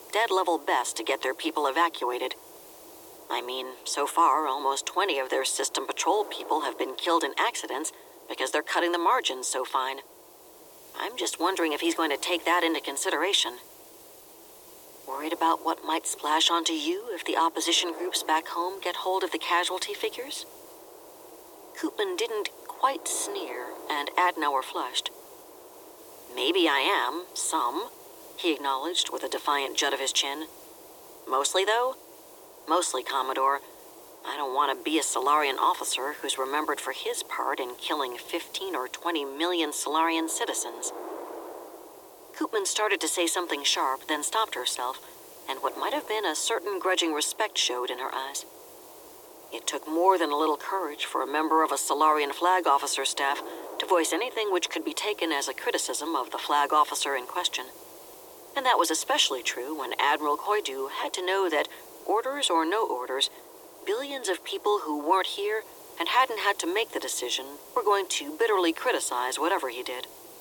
dead level best to get their people evacuated. I mean, so far, almost 20 of their system patrol people have been killed in accidents because they're cutting the margins so fine. I'm just wondering if he's going to take that into consideration. Worried about what might splash onto you if the opposition groups back home get hold of the casualty figures? Koopman didn't quite sneer, and Adnauer flushed. Maybe I am, some, he acknowledged with a defiant jut of his chin. Mostly, though? Mostly, Commodore. I don't want to be a Solarian officer who's remembered for his part in killing fifteen or twenty million Solarian citizens. Koopman started to say something sharp, then stopped herself, and what might have been a certain grudging respect showed in her eyes. It took more than a little courage for a member of a Solarian flag officer staff to voice anything which could be taken as a criticism of the flag officer in question. And that was especially true when Admiral Koidu had to know that. Orders or no orders, billions of people who weren't here and hadn't had to make the decision were going to bitterly criticize whatever he did.